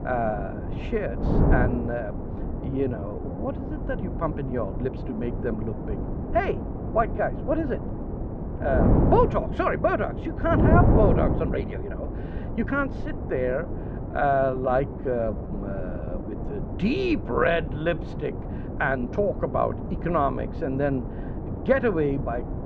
shirts and, um, you know, what is it that you pump in your lips to make them look big? Hey, white guys, what is it? Uh, Botox, sorry, Botox. You can't have Botox on radio, you know. You can't sit there. Uh, like um, uh, with a deep red lipstick and talk about economics and then get away by